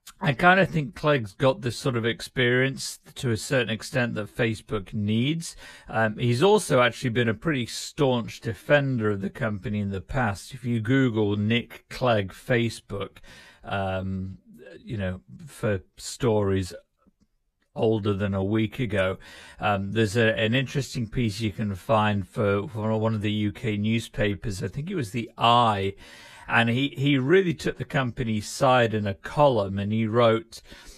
I kind of think Clegg's got this sort of experience to a certain extent that Facebook needs. Um, he's also actually been a pretty staunch defender of the company in the past. If you Google Nick Clegg Facebook, um, you know, for stories. Older than a week ago. Um, there's a, an interesting piece you can find for, for one of the UK newspapers. I think it was The Eye. And he, he really took the company's side in a column. And he wrote